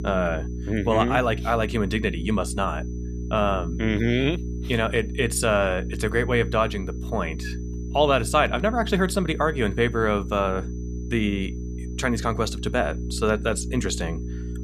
Uh well mm-hmm. I, I like I like human dignity you must not. Um mm-hmm. you know it it's a uh, it's a great way of dodging the point. All that aside, I've never actually heard somebody argue in favor of uh the Chinese conquest of Tibet. So that that's interesting.